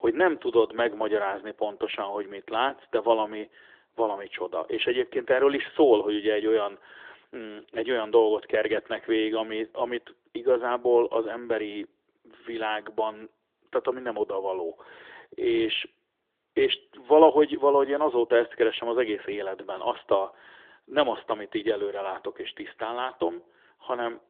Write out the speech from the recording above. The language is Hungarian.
Hogy nem tudod megmagyarázni pontosan, hogy mit látsz, de valami, valami csoda. És egyébként erről is szól, hogy ugye egy olyan, mm, egy olyan dolgot kergetnek végig, ami, amit igazából az emberi világban, tehát ami nem oda való. És, és valahogy, valahogy, én azóta ezt keresem az egész életben, azt a, nem azt, amit így előre látok és tisztán látom, hanem,